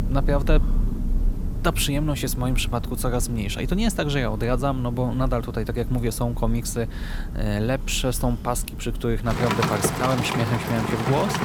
naprawdę ta przyjemność jest w moim przypadku coraz mniejsza. I to nie jest tak, że ja odradzam, no bo nadal tutaj tak jak mówię są komiksy lepsze, są paski przy których naprawdę parskałem śmiechem śmiałem się w głos,